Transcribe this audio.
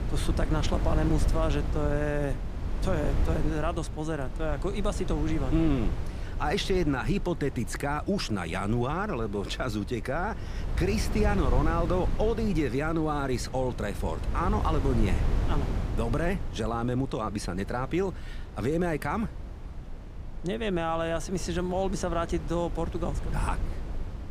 to sú tak našlapané mústva, že to je... To je to je radosť pozerať, to je ako iba si to užívať. Mm. A ešte jedna hypotetická už na január, lebo čas uteká. Cristiano Ronaldo odíde v januári z Old Trafford. Áno alebo nie? Áno. Dobre, želáme mu to, aby sa netrápil. A vieme aj kam? Nevieme, ale ja si myslím, že mohol by sa vrátiť do Portugalska. Tak.